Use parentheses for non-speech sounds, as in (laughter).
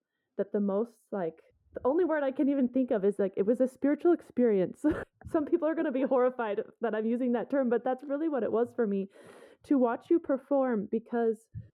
that the most, like, the only word I can even think of is like, it was a spiritual experience. (laughs) Some people are going to be horrified that I'm using that term, but that's really what it was for me to watch you perform because